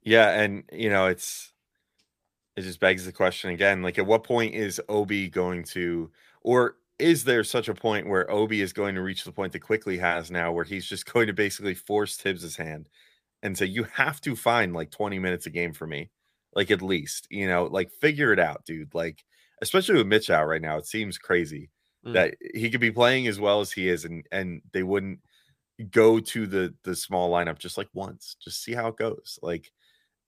Yeah and you know it's it just begs the question again like at what point is ob going to or is there such a point where ob is going to reach the point that quickly has now where he's just going to basically force tibbs's hand and say you have to find like 20 minutes a game for me like at least you know like figure it out dude like especially with Mitch out right now it seems crazy mm. that he could be playing as well as he is and and they wouldn't go to the the small lineup just like once just see how it goes like